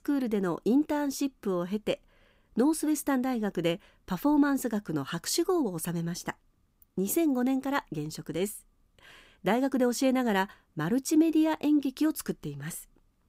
クールでのインターンシップを経てノースウェスタン大学でパフォーマンス学の博士号を収めました2005年から現職です大学で教えながらマルチメディア演劇を作っています